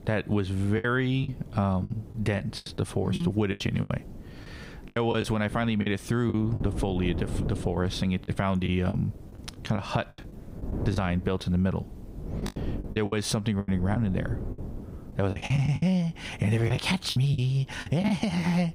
that was very um, dense, the forest, mm-hmm. the woodage, anyway. There was, when I finally made it through the foliage, the, f- the forest, and it found the um, kind of hut design built in the middle. There was something running around in there that was like, hey, hey, hey, and they were going to catch me. Hey,